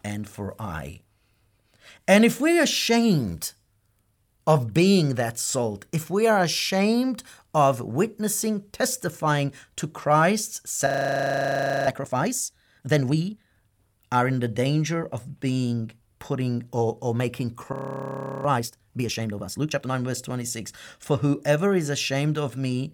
and for I. And if we're ashamed of being that salt, if we are ashamed of witnessing, testifying to Christ's sacrifice, then we are in the danger of being putting or, or making Christ, be ashamed of us. Luke chapter 9, verse 26 For whoever is ashamed of me